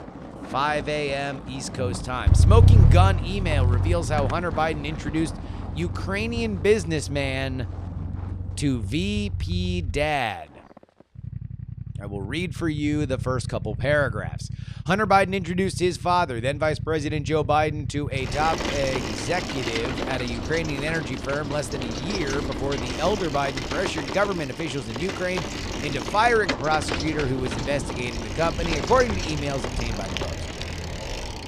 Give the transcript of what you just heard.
Five A.M. East Coast Time. Smoking gun email reveals how Hunter Biden introduced ukrainian businessman to vp dad i will read for you the first couple paragraphs hunter biden introduced his father then vice president joe biden to a top executive at a ukrainian energy firm less than a year before the elder biden pressured government officials in ukraine into firing a prosecutor who was investigating the company according to emails obtained by the post